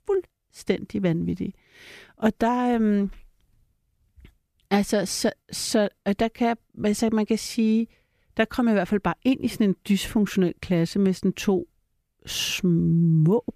fuldstændig vanvittigt. Og der... Øh, altså, så... Og så, der kan jeg, så man kan sige, der kom jeg i hvert fald bare ind i sådan en dysfunktionel klasse med sådan to små